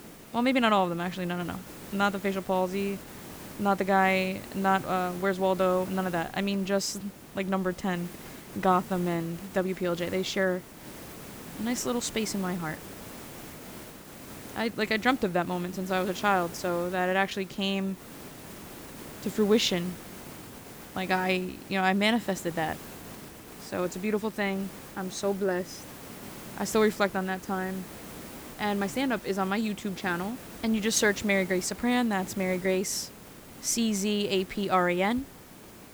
well, maybe not all of them, actually. No, no, no. Not the facial palsy, not the guy, not uh, Where's Waldo, none of that. I mean, just like number 10, Gotham and WPLJ. They share a nice little space in my heart. I like I dreamt of that moment since I was a child, so that it actually came to fruition. Like I you know, I manifested that. So it's a beautiful thing. I'm so blessed. I still reflect on that time. And my stand-up is on my YouTube channel. And you just search Mary Grace Sopran, that's Mary Grace C Z A P R A N.